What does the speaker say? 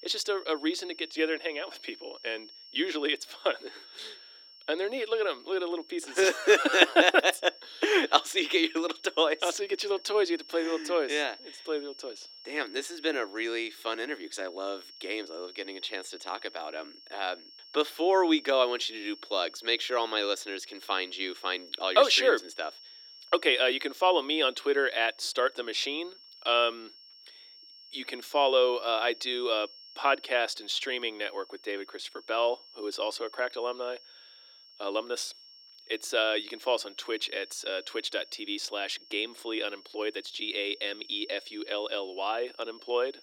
It's just a, a reason to get together and hang out with people, and usually it's fun. And they're neat. Look at them. Look at the little pieces. I'll see you get your little toys. I'll see you get your little toys. You get to play the little toys. Yeah, let's to play the little toys. Damn, this has been a really fun interview because I love games. I love getting a chance to talk about them. Um, before we go, I want you to do plugs. Make sure all my listeners can find you, find all your oh, streams sure. and stuff. Okay, uh, you can follow me on Twitter at StartTheMachine. Um, you can follow. Uh, I do a podcast and streaming network with David Christopher Bell, who is also a Cracked alumni alumnus it's uh you can follow us on twitch at uh, twitch.tv slash gamefully unemployed that's g-a-m-e-f-u-l-l-y unemployed